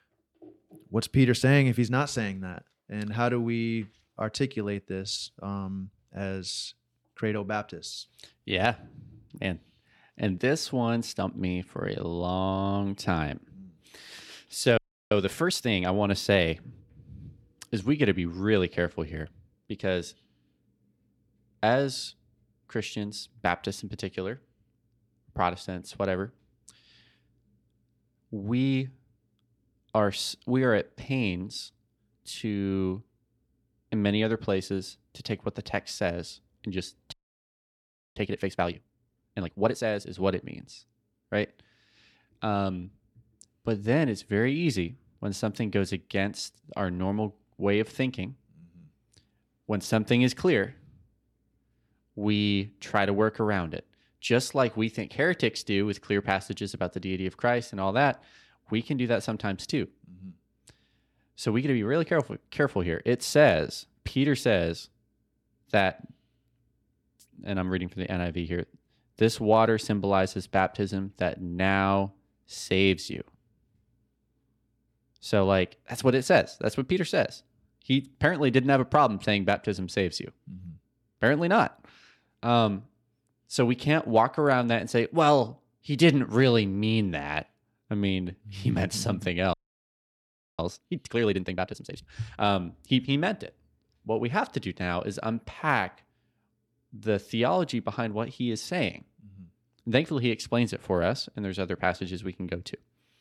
what's peter saying if he's not saying that and how do we articulate this um, as credo baptists yeah and and this one stumped me for a long time so the first thing i want to say is we got to be really careful here, because as Christians, Baptists in particular, Protestants, whatever, we are we are at pains to, in many other places, to take what the text says and just take it at face value, and like what it says is what it means, right? Um, but then it's very easy when something goes against our normal way of thinking mm-hmm. when something is clear we try to work around it just like we think heretics do with clear passages about the deity of christ and all that we can do that sometimes too mm-hmm. so we got to be really careful careful here it says peter says that and i'm reading from the niv here this water symbolizes baptism that now saves you so like that's what it says that's what peter says he apparently didn't have a problem saying baptism saves you. Mm-hmm. Apparently not. Um, so we can't walk around that and say, well, he didn't really mean that. I mean, he meant something else. He clearly didn't think baptism saves you. Um, he, he meant it. What we have to do now is unpack the theology behind what he is saying. Mm-hmm. Thankfully, he explains it for us, and there's other passages we can go to.